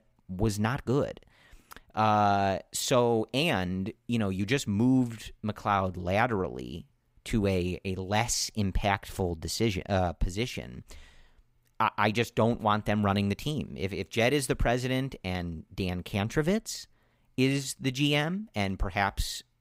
was not good. Uh, so, and you know, you just moved McLeod laterally to a, a less impactful decision uh, position. I, I just don't want them running the team. If, if Jed is the president and Dan Kantrovitz is the GM, and perhaps.